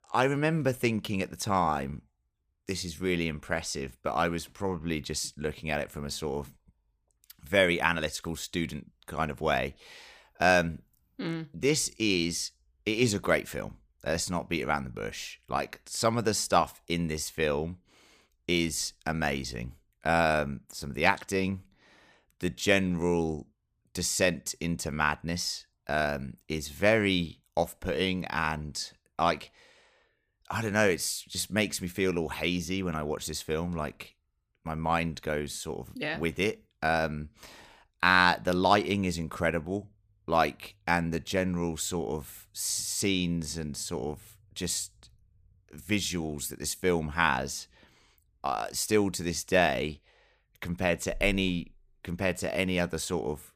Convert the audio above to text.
I remember thinking at the time, this is really impressive, but I was probably just looking at it from a sort of very analytical student kind of way. Um, mm. This is, it is a great film. Let's not beat around the bush. Like some of the stuff in this film is amazing. Um, some of the acting, the general descent into madness um, is very off putting and like. I don't know. It just makes me feel a little hazy when I watch this film. Like, my mind goes sort of yeah. with it. Um uh, The lighting is incredible. Like, and the general sort of scenes and sort of just visuals that this film has, uh, still to this day, compared to any compared to any other sort of